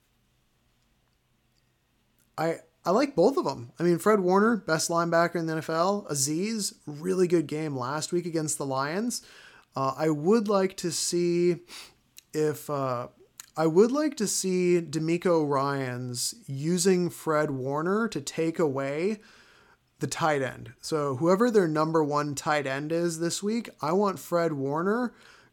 I I like both of them. I mean, Fred Warner, best linebacker in the NFL. Aziz, really good game last week against the Lions. Uh, I would like to see if uh, I would like to see D'Amico Ryans using Fred Warner to take away the tight end. So, whoever their number one tight end is this week, I want Fred Warner